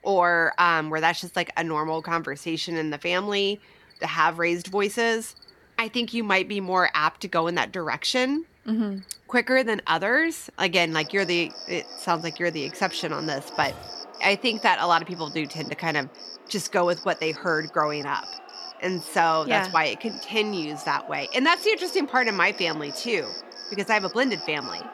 or um where that's just like a normal conversation in the family. To have raised voices, I think you might be more apt to go in that direction mm-hmm. quicker than others. Again, like you're the, it sounds like you're the exception on this, but I think that a lot of people do tend to kind of just go with what they heard growing up. And so yeah. that's why it continues that way. And that's the interesting part in my family too, because I have a blended family,